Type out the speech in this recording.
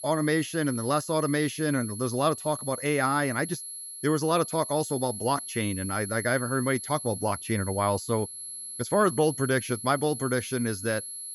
automation and then less automation and there's a lot of talk about ai and i just there was a lot of talk also about blockchain and i like i haven't heard anybody talk about blockchain in a while so as far as bold predictions my bold prediction is that